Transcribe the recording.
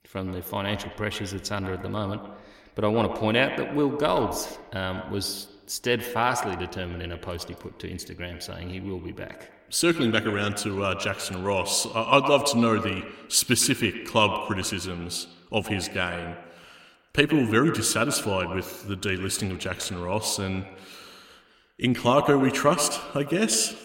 from the financial pressures it's under at the moment. but i want to point out that will golds um, was steadfastly determined in a post he put to Instagram saying he will be back. Circling back around to uh, Jackson Ross, I- I'd love to know the specific club criticisms of his game. People were very dissatisfied with the delisting of Jackson Ross and in Clarko we trust, I guess.